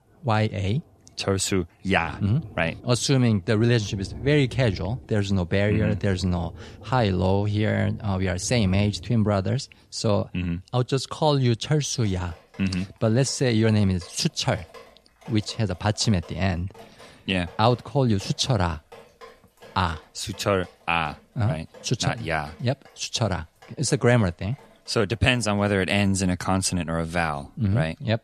y a. 철수야 mm-hmm. right assuming the relationship is very casual there's no barrier mm-hmm. there's no high low here uh, we are same age twin brothers so mm-hmm. i'll just call you 철수야 mm-hmm. but let's say your name is 수철 which has a 받침 at the end yeah i would call you 수철아 수철아 uh, right 수철아 Suchel- yep. it's a grammar thing so it depends on whether it ends in a consonant or a vowel mm-hmm. right yep